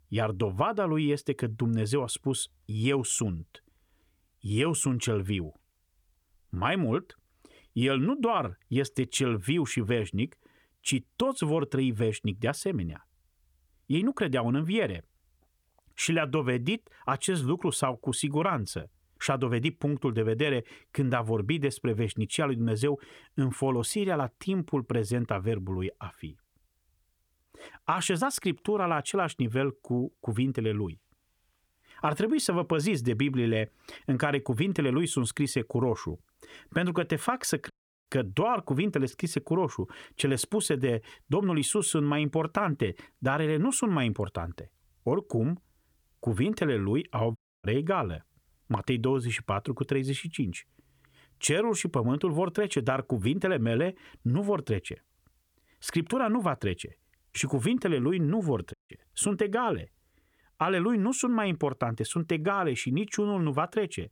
Iar dovada lui este că Dumnezeu a spus Eu sunt, Eu sunt cel viu. Mai mult, El nu doar este cel viu și veșnic, ci toți vor trăi veșnic de asemenea. Ei nu credeau în înviere. Și le-a dovedit acest lucru, sau cu siguranță, și-a dovedit punctul de vedere când a vorbit despre veșnicia lui Dumnezeu în folosirea la timpul prezent a verbului a fi. A așeza Scriptura la același nivel cu cuvintele lui. Ar trebui să vă păziți de Biblile în care cuvintele lui sunt scrise cu roșu, pentru că te fac să crezi că doar cuvintele scrise cu roșu, cele spuse de Domnul Isus, sunt mai importante, dar ele nu sunt mai importante. Oricum, cuvintele lui au o valoare egală. Matei 24 cu 35 Cerul și pământul vor trece, dar cuvintele mele nu vor trece. Scriptura nu va trece, și cuvintele lui nu vor trece. Sunt egale. Ale lui nu sunt mai importante, sunt egale și niciunul nu va trece.